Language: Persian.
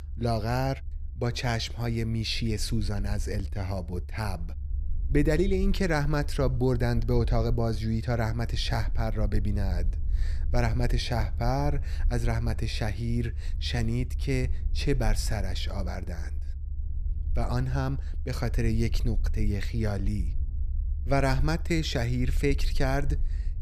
لاغر با چشمهای میشی سوزان از التهاب و تب به دلیل اینکه رحمت را بردند به اتاق بازجویی تا رحمت شهپر را ببیند و رحمت شهپر از رحمت شهیر شنید که چه بر سرش آوردند و آن هم به خاطر یک نقطه خیالی و رحمت شهیر فکر کرد